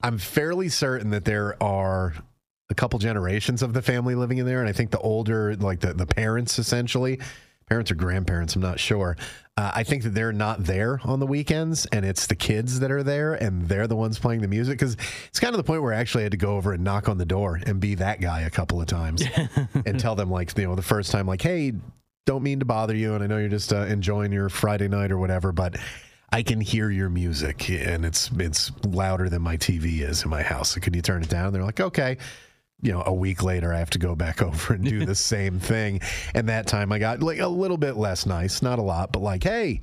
I'm fairly certain that there are a couple generations of the family living in there. And I think the older, like the, the parents, essentially, parents or grandparents, I'm not sure. Uh, I think that they're not there on the weekends. And it's the kids that are there and they're the ones playing the music. Cause it's kind of the point where I actually had to go over and knock on the door and be that guy a couple of times and tell them, like, you know, the first time, like, hey, don't mean to bother you. And I know you're just uh, enjoying your Friday night or whatever. But, I can hear your music and it's it's louder than my TV is in my house. So can you turn it down? And they're like, okay, you know, a week later I have to go back over and do the same thing. and that time I got like a little bit less nice, not a lot, but like, hey,